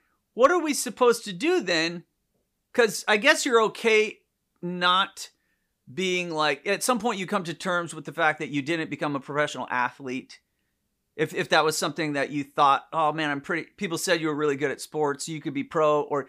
what are we supposed to do then? Because I guess you're okay not being like at some point you come to terms with the fact that you didn't become a professional athlete. if, if that was something that you thought, oh man, I'm pretty people said you were really good at sports, so you could be pro or